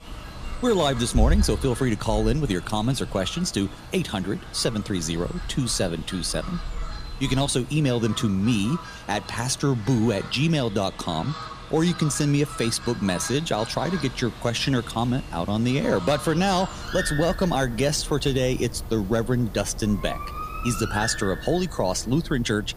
We're live this morning, so feel free to call in with your comments or questions to 800-730-2727. You can also email them to me at pastorboo at gmail.com. Or you can send me a Facebook message. I'll try to get your question or comment out on the air. But for now, let's welcome our guest for today. It's the Reverend Dustin Beck, he's the pastor of Holy Cross Lutheran Church